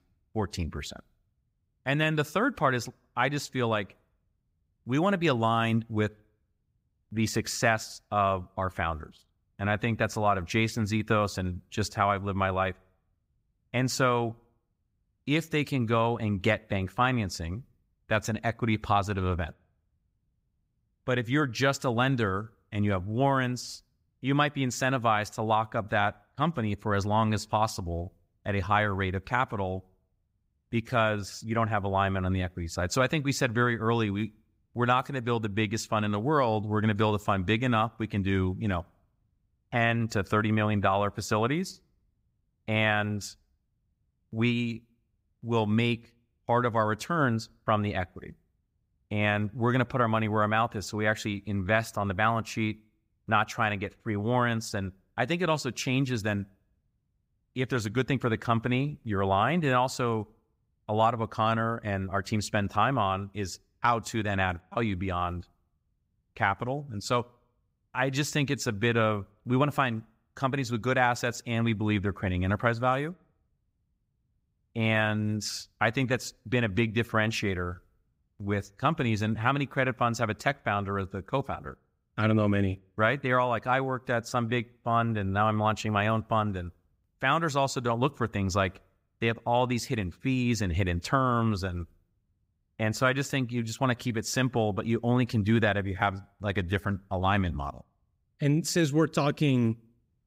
90s 14%. And then the third part is I just feel like we want to be aligned with the success of our founders. And I think that's a lot of Jason's ethos and just how I've lived my life. And so if they can go and get bank financing, that's an equity positive event. But if you're just a lender and you have warrants, you might be incentivized to lock up that company for as long as possible at a higher rate of capital because you don't have alignment on the equity side. So I think we said very early we we're not gonna build the biggest fund in the world. We're gonna build a fund big enough, we can do, you know, 10 to 30 million dollar facilities. And we will make part of our returns from the equity. And we're gonna put our money where our mouth is. So we actually invest on the balance sheet. Not trying to get free warrants. And I think it also changes then if there's a good thing for the company, you're aligned. And also, a lot of O'Connor and our team spend time on is how to then add value beyond capital. And so, I just think it's a bit of we want to find companies with good assets and we believe they're creating enterprise value. And I think that's been a big differentiator with companies. And how many credit funds have a tech founder as the co founder? I don't know many, right? They're all like, I worked at some big fund and now I'm launching my own fund, and founders also don't look for things like they have all these hidden fees and hidden terms and and so I just think you just want to keep it simple, but you only can do that if you have like a different alignment model and since we're talking